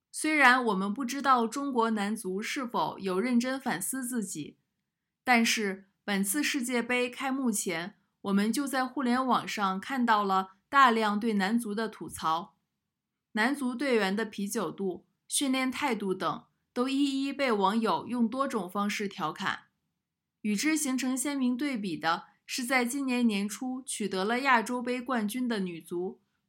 虽然我们不知道中国男足是否有认真反思自己，但是本次世界杯开幕前，我们就在互联网上看到了大量对男足的吐槽，男足队员的啤酒肚。训练态度等都一一被网友用多种方式调侃。与之形成鲜明对比的是，在今年年初取得了亚洲杯冠军的女足